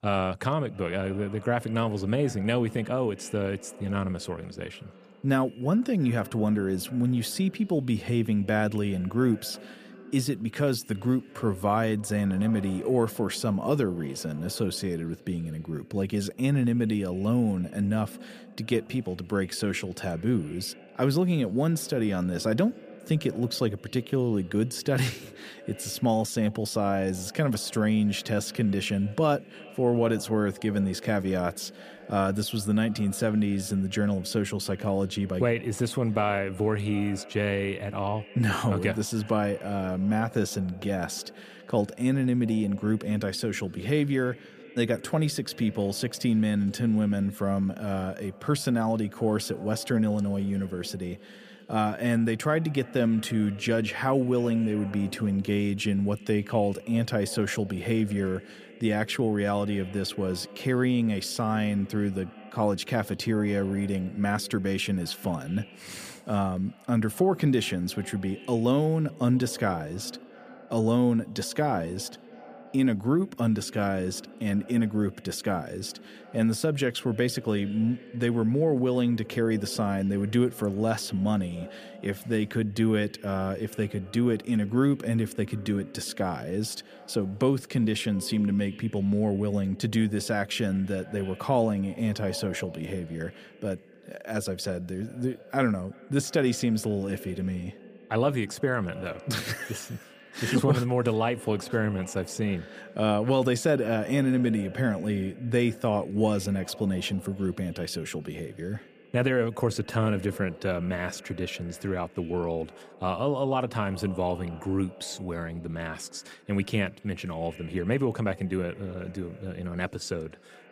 uh, comic book. Uh, the, the graphic novel's amazing." No, we think, "Oh, it's the it's the anonymous organization." Now, one thing you have to wonder is when you see people behaving badly in groups, is it because the group provides anonymity or for some other reason associated with being in a group like is anonymity alone enough to get people to break social taboos i was looking at one study on this i don't Think it looks like a particularly good study. It's a small sample size. It's kind of a strange test condition, but for what it's worth, given these caveats, uh, this was the 1970s in the Journal of Social Psychology. By wait, G- is this one by Voorhees J et al.? No, okay. this is by uh, Mathis and Guest called anonymity and group antisocial behavior. They got 26 people, 16 men and 10 women from uh, a personality course at Western Illinois University. Uh, and they tried to get them to judge how willing they would be to engage in what they called antisocial behavior. The actual reality of this was carrying a sign through the college cafeteria reading, Masturbation is Fun, um, under four conditions, which would be alone, undisguised, alone, disguised. In a group, undisguised, and in a group, disguised, and the subjects were basically—they were more willing to carry the sign. They would do it for less money if they could do it, uh, if they could do it in a group, and if they could do it disguised. So both conditions seem to make people more willing to do this action that they were calling antisocial behavior. But as I've said, there's, there, I don't know. This study seems a little iffy to me. I love the experiment, though. this is one of the more delightful experiments i've seen. Uh, well, they said uh, anonymity apparently they thought was an explanation for group antisocial behavior. now, there are, of course, a ton of different uh, mass traditions throughout the world, uh, a, a lot of times involving groups wearing the masks. and we can't mention all of them here. maybe we'll come back and do, a, uh, do a, you know, an episode